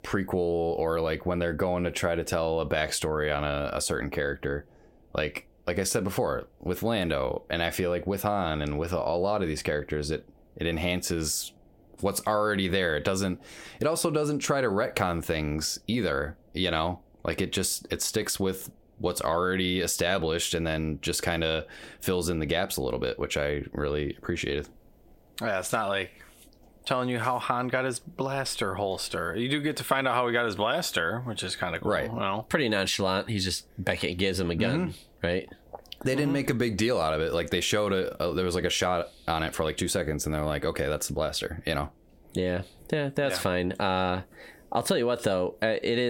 prequel or like when they're going to try to tell a backstory on a, a certain character. Like, like I said before, with Lando, and I feel like with Han and with a, a lot of these characters, it it enhances what's already there, it doesn't it also doesn't try to retcon things either you know like it just it sticks with what's already established and then just kind of fills in the gaps a little bit which i really appreciated yeah it's not like telling you how han got his blaster holster you do get to find out how he got his blaster which is kind of cool. great right. well pretty nonchalant He just beckett gives him a gun mm-hmm. right they mm-hmm. didn't make a big deal out of it like they showed a, a there was like a shot on it for like two seconds and they're like okay that's the blaster you know yeah yeah, that's yeah. fine. Uh I'll tell you what though, it